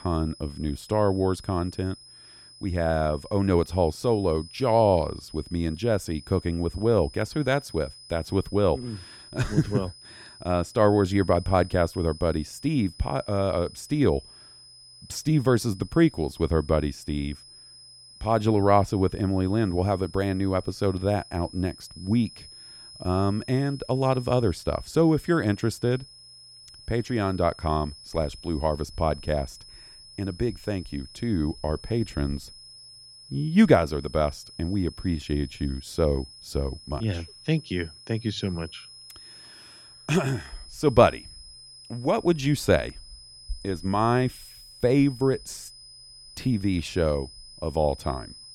of new Star Wars content. We have, oh no, it's Hall Solo, Jaws with me and Jesse, Cooking with Will. Guess who that's with? That's with Will. Mm-hmm. With Will. uh, Star Wars Year by Podcast with our buddy Steve po- uh, uh, Steel, Steve versus the Prequels with our buddy Steve, Padula Rossa with Emily Lind. We'll have a brand new episode of that out next week, um, and a lot of other stuff. So if you're interested, patreon.com slash blue harvest podcast. And a big thank you to our patrons. You guys are the best, and we appreciate you so, so much. Yeah, thank you. Thank you so much. so, buddy, what would you say is my favorite TV show of all time?